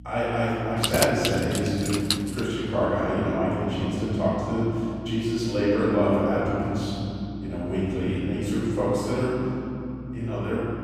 i i i'm sad to say is the Christian car guy, you know I get a chance to talk to the Jesus Labor Love applicants, you know weekly, and these are folks that are, you know, their